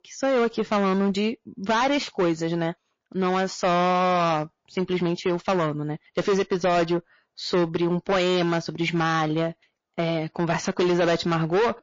que sou eu aqui falando de várias coisas, né? Não é só simplesmente eu falando, né? Já fiz episódio. Sobre um poema, sobre esmalha, é, conversa com Elizabeth Margot.